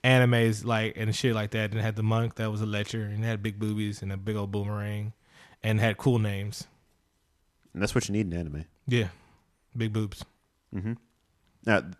animes like and shit like that. And it had the monk that was a lecher and it had big boobies and a big old boomerang and had cool names. And that's what you need in anime. Yeah. Big boobs. Mm hmm. Now, uh,